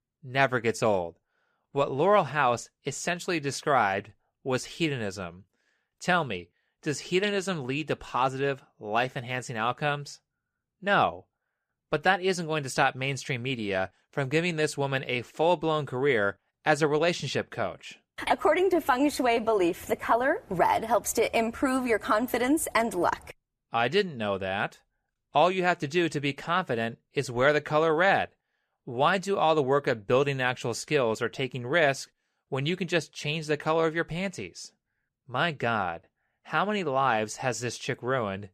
never gets old. What Laurel House essentially described was hedonism. Tell me, does hedonism lead to positive, life enhancing outcomes? No, but that isn't going to stop mainstream media from giving this woman a full-blown career as a relationship coach. According to Feng Shui belief, the color red helps to improve your confidence and luck. I didn't know that. All you have to do to be confident is wear the color red. Why do all the work of building actual skills or taking risks when you can just change the color of your panties? My God, how many lives has this chick ruined